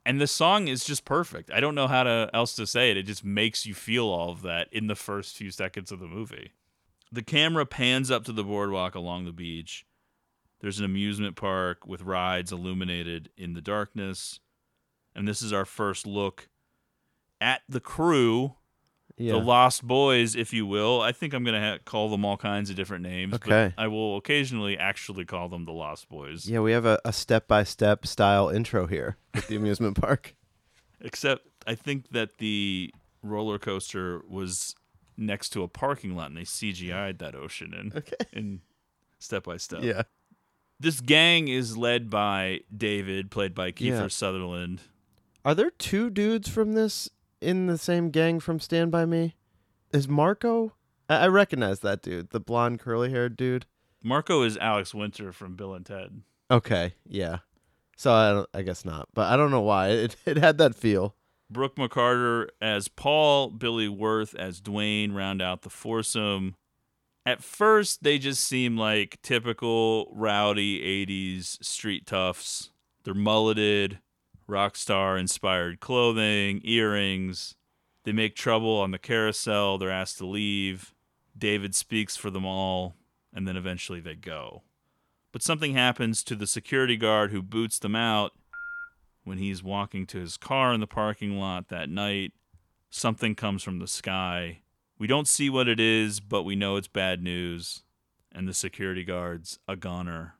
and the song is just perfect i don't know how to else to say it it just makes you feel all of that in the first few seconds of the movie the camera pans up to the boardwalk along the beach there's an amusement park with rides illuminated in the darkness. And this is our first look at the crew, yeah. the Lost Boys, if you will. I think I'm gonna ha- call them all kinds of different names. Okay. but I will occasionally actually call them the Lost Boys. Yeah, we have a step by step style intro here at the amusement park. Except, I think that the roller coaster was next to a parking lot, and they CGI'd that ocean in and okay. step by step. Yeah. This gang is led by David, played by Keifer yeah. Sutherland. Are there two dudes from this in the same gang from Stand By Me? Is Marco. I, I recognize that dude, the blonde, curly haired dude. Marco is Alex Winter from Bill and Ted. Okay. Yeah. So I, don't, I guess not, but I don't know why it it had that feel. Brooke McCarter as Paul, Billy Worth as Dwayne, round out the foursome. At first, they just seem like typical rowdy 80s street toughs. They're mulleted. Rockstar inspired clothing, earrings. They make trouble on the carousel. They're asked to leave. David speaks for them all, and then eventually they go. But something happens to the security guard who boots them out when he's walking to his car in the parking lot that night. Something comes from the sky. We don't see what it is, but we know it's bad news, and the security guard's a goner